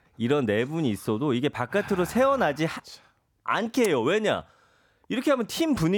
이런 내분이 있어도 이게 바깥으로 새어나지 않게요. 왜냐? 이렇게 하면 팀